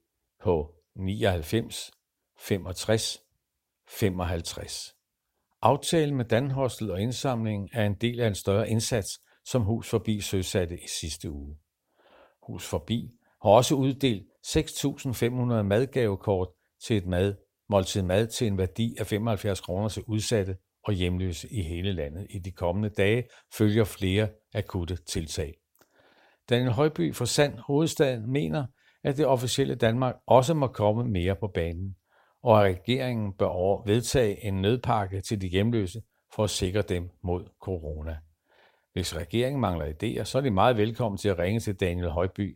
på 99, 65, 55. Aftalen med Danhostel og indsamlingen er en del af en større indsats, som Hus Forbi søsatte i sidste uge. Hus Forbi har også uddelt 6.500 madgavekort til et mad, måltid mad til en værdi af 75 kroner til udsatte og hjemløse i hele landet. I de kommende dage følger flere akutte tiltag. Daniel Højby fra Sand Hovedstaden mener, at det officielle Danmark også må komme mere på banen, og at regeringen bør vedtage en nødpakke til de hjemløse for at sikre dem mod corona. Hvis regeringen mangler idéer, så er de meget velkommen til at ringe til Daniel Højby